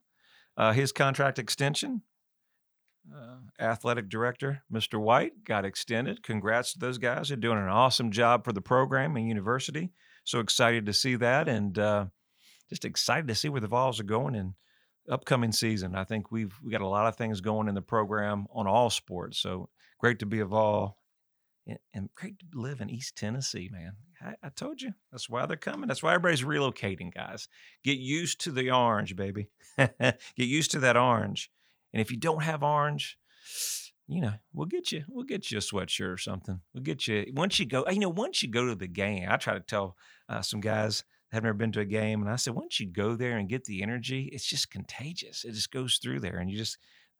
uh, his contract extension. Uh, Athletic director, Mr. White, got extended. Congrats to those guys. They're doing an awesome job for the program and university. So excited to see that. And, uh, just excited to see where the Vols are going in the upcoming season. I think we've, we've got a lot of things going in the program on all sports. So great to be a Vol, and great to live in East Tennessee, man. I, I told you that's why they're coming. That's why everybody's relocating, guys. Get used to the orange, baby. get used to that orange. And if you don't have orange, you know we'll get you. We'll get you a sweatshirt or something. We'll get you once you go. You know once you go to the game. I try to tell uh, some guys. Have never been to a game. And I said, once you go there and get the energy, it's just contagious. It just goes through there. And you just,